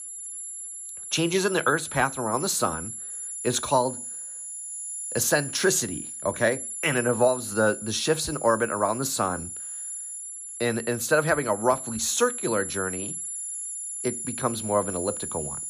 Changes in the Earth's path around the sun is called eccentricity, okay? And it involves the, the shifts in orbit around the sun. And instead of having a roughly circular journey, it becomes more of an elliptical one.